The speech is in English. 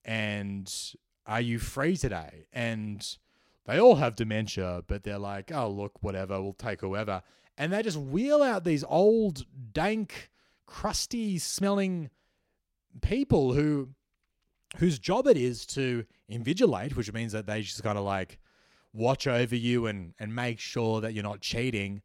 and are you free today? And they all have dementia, but they're like, oh look, whatever, we'll take whoever. And they just wheel out these old dank crusty smelling people who, whose job it is to invigilate, which means that they just kind of like watch over you and, and make sure that you're not cheating